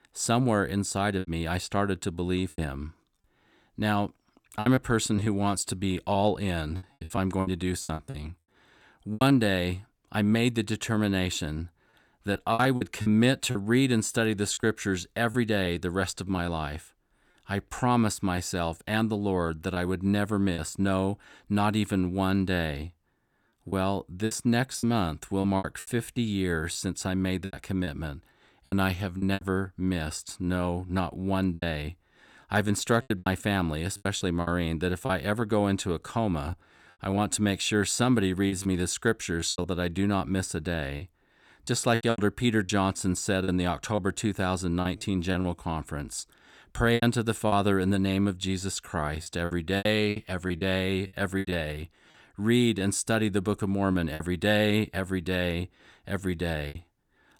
Somewhere inside of me, I started to believe him. Now, I'm a person who wants to be all in if I'm going to do something. One day, I made the determination that I would commit to read and study the scriptures every day the rest of my life. I promised myself and the Lord that I would never miss, no, not even one day. Well, this next month will mark fifty years since I made that commitment. And I have never missed, no, not one day. I've instructed my family, especially Maureen, that if I ever go into a coma, I want to make sure somebody reads me the scriptures so that I do not miss a day. Just like Elder Peter Johnson said in the October 2019 General Conference pray unto the Father in the name of Jesus Christ every day, every day, every day. Read and study the Book of Mormon every day, every day, every day.